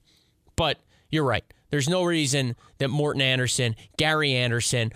But you're right. There's no reason that Morton Anderson, Gary Anderson,